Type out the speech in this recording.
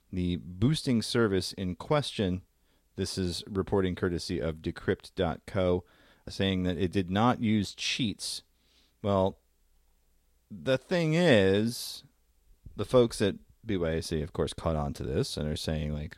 The boosting service in question, this is reporting courtesy of Decrypt.co, saying that it did not use cheats. Well, the thing is, the folks at BYAC, of course, caught on to this and are saying, like,